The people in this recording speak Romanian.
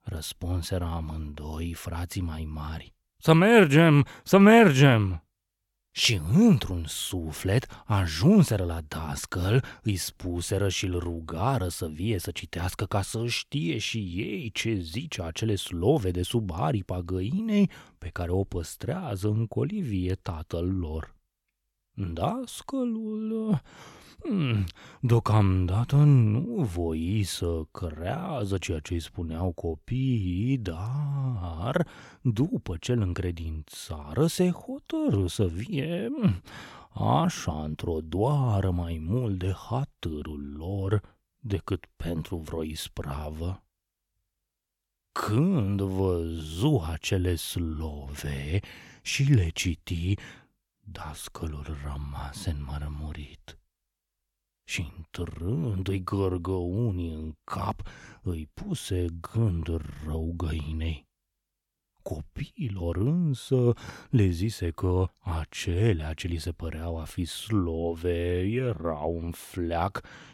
răspunse rămând doi frații mai mari. Să mergem, să mergem!" Și într-un suflet ajunseră la dascăl, îi spuseră și îl rugară să vie să citească ca să știe și ei ce zice acele slove de sub aripa găinei pe care o păstrează în colivie tatăl lor. Dascălul Deocamdată nu voi să creează ceea ce îi spuneau copiii, dar după ce îl încredințară se hotărâ să vie așa într-o doară mai mult de hatărul lor decât pentru vreo ispravă. Când văzu acele slove și le citi, dascăluri rămase înmărmurit și îi i unii în cap, îi puse gând rău găinei. Copiilor însă le zise că acelea ce li se păreau a fi slove erau un fleac